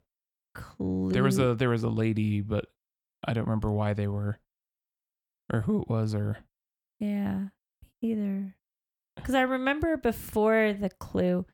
clue there was a there was a lady but i don't remember why they were or who it was or yeah either cuz i remember before the clue